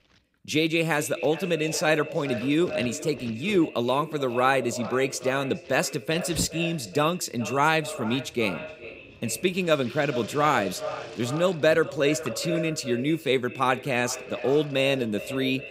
JJ has the ultimate insider point of view, and he's taking you along for the ride as he breaks down the best defensive schemes, dunks, and drives from each game. And speaking of incredible drives, there's no better place to tune into your new favorite podcast, The Old Man and the Three,